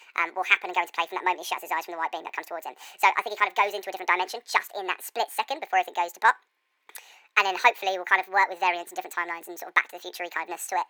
um, will happen and go into play from that moment he shuts his eyes from the white beam that comes towards him. So I think he kind of goes into a different dimension just in that split second before everything goes to pop. And then hopefully we'll kind of work with variants and different timelines and sort of Back to the future-y kind ofness to it,